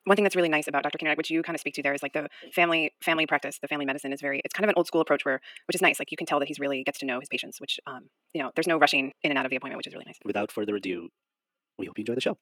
One thing that's really nice about Dr. Kinderneck, which you kind of speak to there, is like the family family practice, the family medicine is very it's kind of an old school approach where which is nice. Like you can tell that he's really gets to know his patients, which um, you know, there's no rushing in and out of the appointment, which is really nice. Without further ado, we hope you enjoy the show.